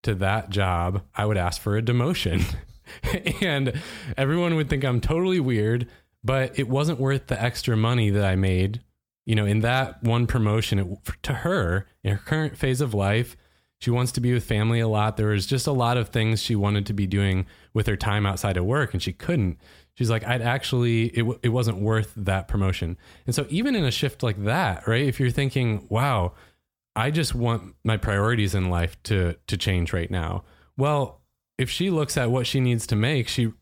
to that job i would ask for a demotion and everyone would think i'm totally weird but it wasn't worth the extra money that i made you know in that one promotion it, to her in her current phase of life she wants to be with family a lot there was just a lot of things she wanted to be doing with her time outside of work and she couldn't she's like i'd actually it, w- it wasn't worth that promotion and so even in a shift like that right if you're thinking wow i just want my priorities in life to to change right now well if she looks at what she needs to make she